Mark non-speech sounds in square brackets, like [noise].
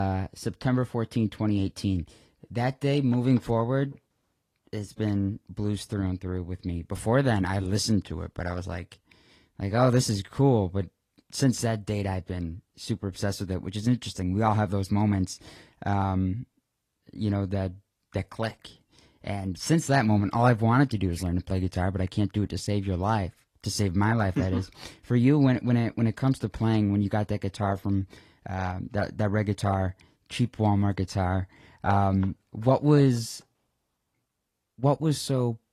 september 14 2018 that day moving forward it's been blues through and through with me before then i listened to it but i was like like oh this is cool but since that date i've been Super obsessed with it, which is interesting. We all have those moments, um, you know that that click. And since that moment, all I've wanted to do is learn to play guitar, but I can't do it to save your life, to save my life. That [laughs] is for you. When when it when it comes to playing, when you got that guitar from uh, that that red guitar, cheap Walmart guitar, um, what was what was so